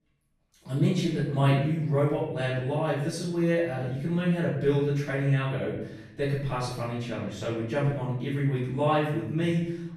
I mentioned my new robot lab live. This is where uh, you can learn how to build a trading algo that could pass a funding challenge. So, we're jumping on every week live with me.